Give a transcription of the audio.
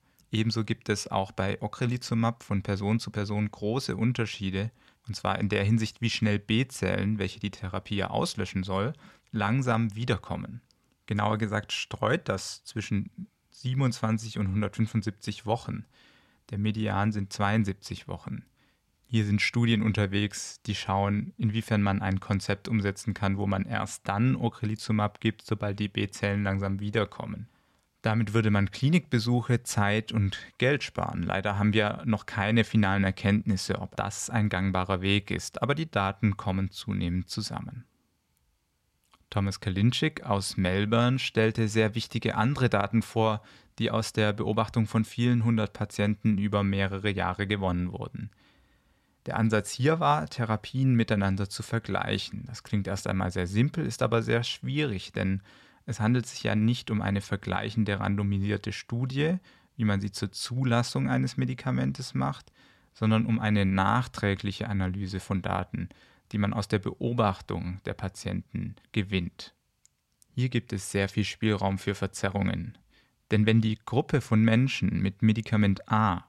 ebenso gibt es auch bei ocrelizumab von person zu person große unterschiede und zwar in der Hinsicht, wie schnell B-Zellen, welche die Therapie auslöschen soll, langsam wiederkommen. Genauer gesagt streut das zwischen 27 und 175 Wochen. Der Median sind 72 Wochen. Hier sind Studien unterwegs, die schauen, inwiefern man ein Konzept umsetzen kann, wo man erst dann Ocrelizumab gibt, sobald die B-Zellen langsam wiederkommen. Damit würde man Klinikbesuche, Zeit und Geld sparen. Leider haben wir noch keine finalen Erkenntnisse, ob das ein gangbarer Weg ist, aber die Daten kommen zunehmend zusammen. Thomas Kalinczyk aus Melbourne stellte sehr wichtige andere Daten vor, die aus der Beobachtung von vielen hundert Patienten über mehrere Jahre gewonnen wurden. Der Ansatz hier war, Therapien miteinander zu vergleichen. Das klingt erst einmal sehr simpel, ist aber sehr schwierig, denn... Es handelt sich ja nicht um eine vergleichende randomisierte Studie, wie man sie zur Zulassung eines Medikamentes macht, sondern um eine nachträgliche Analyse von Daten, die man aus der Beobachtung der Patienten gewinnt. Hier gibt es sehr viel Spielraum für Verzerrungen. Denn wenn die Gruppe von Menschen mit Medikament A